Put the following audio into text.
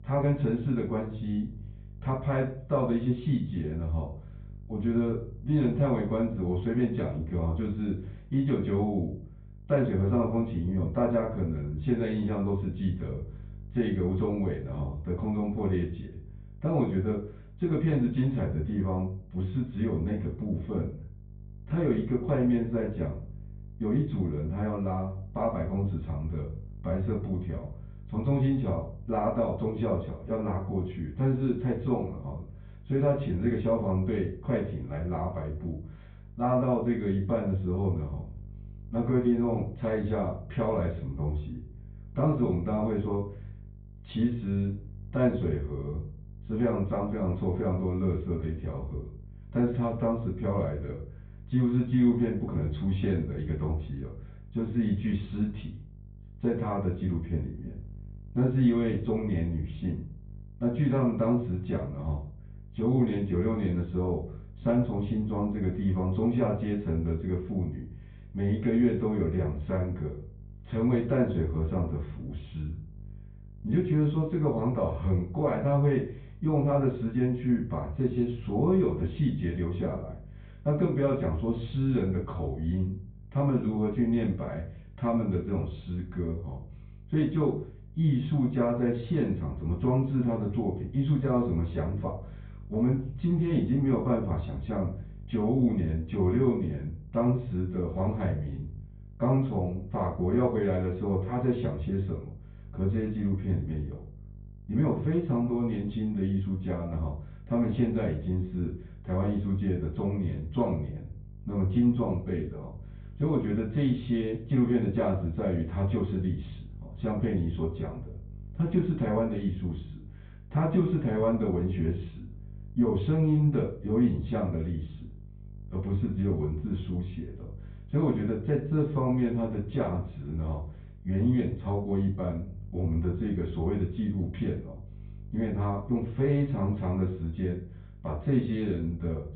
他跟城市的关系，他拍到的一些细节呢哈，我觉得令人叹为观止。我随便讲一个哈，就是一九九五淡水河上的风情云涌，大家可能现在印象都是记得这个吴宗伟呢哈的空中破裂节。但我觉得这个片子精彩的地方不是只有那个部分，它有一个块面是在讲，有一组人他要拉八百公尺长的白色布条，从中心桥拉到忠孝桥要拉过去，但是太重了哈，所以他请这个消防队快艇来拉白布，拉到这个一半的时候呢哈，那各位听众猜一下飘来什么东西？当时我们当然会说，其实淡水河。是非常脏、非常臭、非常多垃圾的一条河，但是它当时漂来的几乎是纪录片不可能出现的一个东西哦，就是一具尸体，在他的纪录片里面，那是一位中年女性。那据他们当时讲的哈，九五年、九六年的时候，三重新庄这个地方中下阶层的这个妇女，每一个月都有两三个成为淡水河上的浮尸。你就觉得说这个黄岛很怪，他会用他的时间去把这些所有的细节留下来。那更不要讲说诗人的口音，他们如何去念白，他们的这种诗歌哈。所以，就艺术家在现场怎么装置他的作品，艺术家有什么想法，我们今天已经没有办法想象。九五年、九六年，当时的黄海明刚从法国要回来的时候，他在想些什么？可这些纪录片里面有，里面有非常多年轻的艺术家呢，哈，他们现在已经是台湾艺术界的中年、壮年，那么精壮辈的哦。所以我觉得这些纪录片的价值在于，它就是历史，哦，像佩妮所讲的，它就是台湾的艺术史，它就是台湾的文学史，有声音的、有影像的历史，而不是只有文字书写的。所以我觉得在这方面，它的价值呢，远远超过一般。我们的这个所谓的纪录片哦，因为他用非常长的时间把这些人的